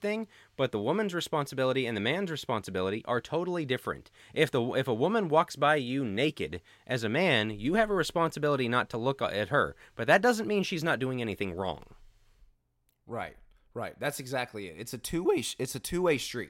thing, but the woman's responsibility and the man's responsibility are totally different. If the if a woman walks by you naked as a man, you have a responsibility not to look at her. But that doesn't mean she's not doing anything wrong. Right. Right. That's exactly it. It's a two way it's a two way